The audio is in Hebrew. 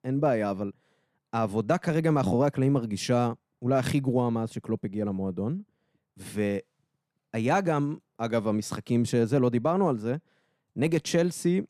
אין בעיה, אבל... העבודה כרגע מאחורי הקלעים מרגישה אולי הכי גרועה מאז שקלופ הגיע למועדון. והיה גם, אגב, המשחקים שזה, לא דיברנו על זה, נגד צ'לסי